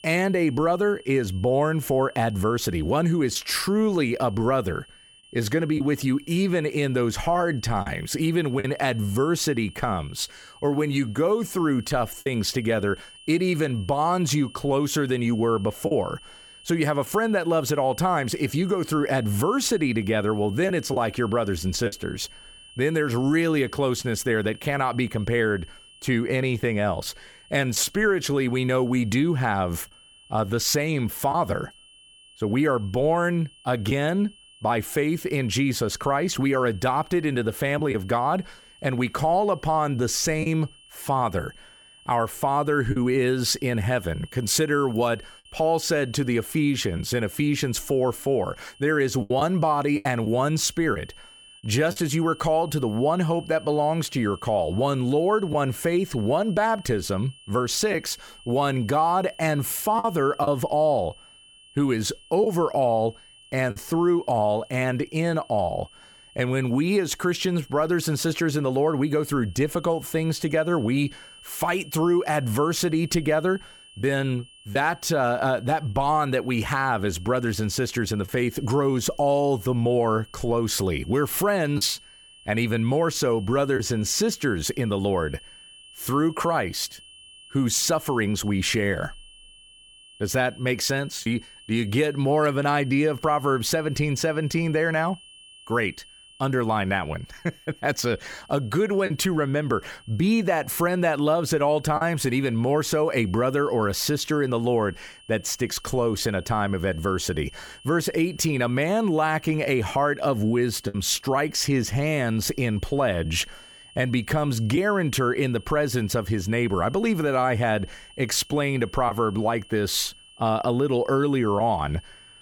And a brother is born for adversity. One who is truly a brother is going to be with you even in those hard times, even when adversity comes or when you go through tough things together, it even bonds you closer than you were before. So you have a friend that loves at all times. If you go through adversity together, well, then it's like your brothers and sisters. Then there's really a closeness there that cannot be compared to anything else. And spiritually, we know we do have. Uh, the same Father. So we are born again by faith in Jesus Christ. We are adopted into the family of God and we call upon the same Father, our Father who is in heaven. Consider what Paul said to the Ephesians in Ephesians 4 4. There is one body and one spirit. Just as you were called to the one hope that belongs to your call, one Lord, one faith, one baptism, verse six, one God and Father of all, who is over all and through all and in all. And when we as Christians, brothers and sisters in the Lord, we go through difficult things together, we fight through adversity together then that, uh, uh, that bond that we have as brothers and sisters in the faith grows all the more closely we're friends and even more so brothers and sisters in the lord through christ whose sufferings we share. does that make sense do you, do you get more of an idea of proverbs seventeen seventeen there now great. Underline that one. That's a, a good one to remember. Be that friend that loves at all times, and even more so a brother or a sister in the Lord that sticks close in a time of adversity. Verse 18 A man lacking a heart of wisdom strikes his hands in pledge and becomes guarantor in the presence of his neighbor. I believe that I had explained a proverb like this uh, a little earlier on.